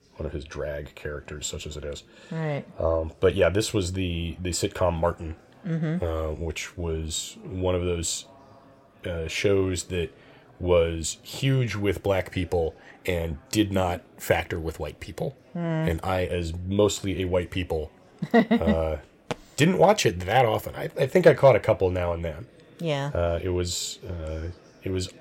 uh, one of his drag characters, such as it is. Right. Um, but yeah, this was the the sitcom Martin. Mm-hmm. Uh, which was one of those uh, shows that was huge with black people and did not factor with white people. Mm. And I, as mostly a white people, uh, didn't watch it that often. I, I think I caught a couple now and then. Yeah, uh, it was uh, it was